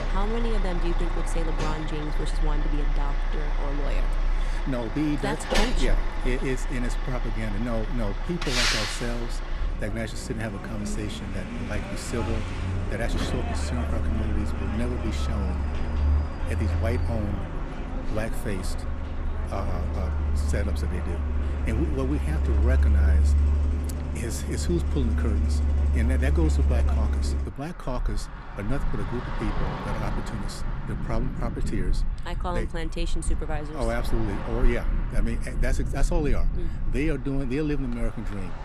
How many of them do you think would say LeBron James versus wanting to be a doctor or a lawyer? No, be that, that's culture. Yeah, it is and it's propaganda. No, no, people like ourselves that can actually sit and have a conversation that would like to be civil, that actually show concern for our communities will never be shown at these white-owned, black-faced uh, uh, setups that they do. And we, what we have to recognize is, is who's pulling the curtains. And that, that goes to the Black Caucus. The Black Caucus are nothing but a group of people that are opportunists. They're problem proprieteers. I call they, them plantation supervisors. Oh, absolutely. Oh, yeah. I mean, that's, that's all they are. Mm. They are doing, they're living the American dream.